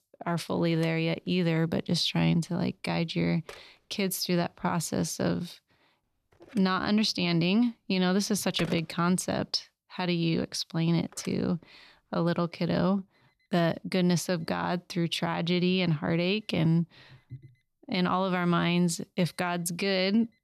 are fully there yet either, but just trying to like guide your kids through that process of not understanding, you know, this is such a big concept. How do you explain it to a little kiddo? The goodness of God through tragedy and heartache and in all of our minds. If God's good,